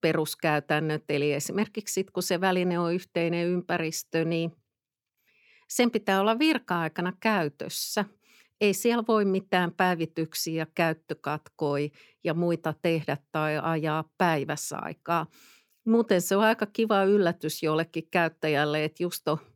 peruskäytännöt, eli esimerkiksi sit, kun se väline on yhteinen ympäristö, niin sen pitää olla virka-aikana käytössä ei siellä voi mitään päivityksiä, käyttökatkoja ja muita tehdä tai ajaa päivässä aikaa. Muuten se on aika kiva yllätys jollekin käyttäjälle, että just